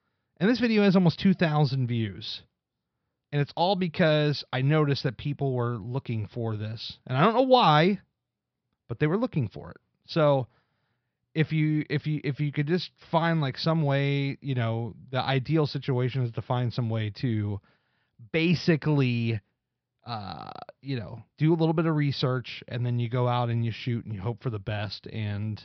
And this video has almost two thousand views, and it's all because I noticed that people were looking for this, and I don't know why, but they were looking for it, so. If you if you if you could just find like some way, you know, the ideal situation is to find some way to basically uh you know do a little bit of research and then you go out and you shoot and you hope for the best. And